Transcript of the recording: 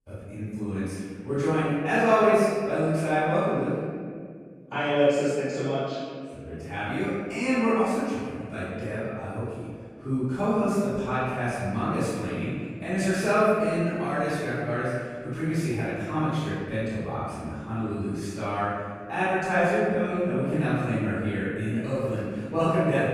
of influence, we're joined, as always, by Luke Sai. Welcome, Luke. Hi, Alexis. Thanks so much. So great to have you. And we're also joined by Deb Aoki, who co hosts the podcast Manga Splaining and is herself an artist, graphic artist, who previously had a comic strip, Bento Box, in the Honolulu Star advertiser. Though, you know, we can now claim her here in Oakland. Welcome, Deb.